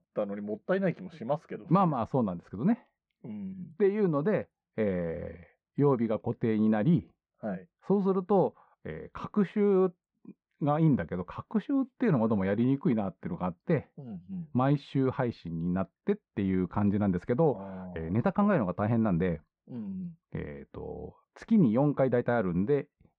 たのにもったいない気もしますけどままあまあそうなんですけどね。うん、っていうので、えー、曜日が固定になり、はい、そうすると「隔、えー、週」がいいんだけど「隔週」っていうのもどうもやりにくいなっていうのがあって、うん、毎週配信になってっていう感じなんですけど、えー、ネタ考えるのが大変なんで、うんえー、と月に4回大体あるんで。